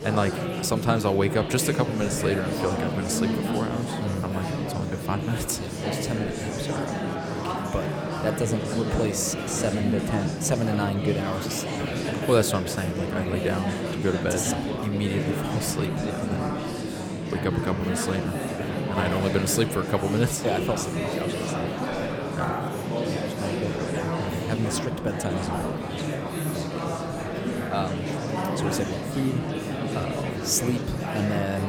And like sometimes I'll wake up just a couple minutes later and feel like I've been asleep for four hours. Mm-hmm. And I'm like, Oh, it's only been five minutes. Yeah, those ten minute naps are um are key. But yeah. that doesn't replace seven to ten seven to nine good hours of sleep a night. Well that's what I'm saying. Like I lay down to go to bed it's a supplement. Immediately fall asleep Yeah. and then wake up a couple minutes later no, and I've, I'd only been asleep for a couple minutes. Yeah. I fell asleep on the couch last night for a little bit. Oh, should've just gone to bed earlier. Yeah. Right. Having a strict bedtime is important as you, as you get older. Um, so we said what food, uh, sleep and then